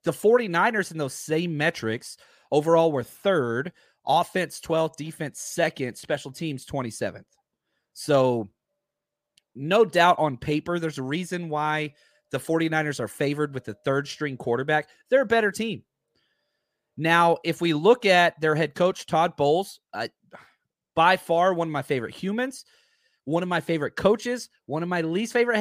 The 49ers in those same metrics overall were third, offense 12th, defense second, special teams 27th. So no doubt on paper there's a reason why the 49ers are favored with the third-string quarterback. They're a better team. Now, if we look at their head coach, Todd Bowles, uh, by far one of my favorite humans one of my favorite coaches one of my least favorite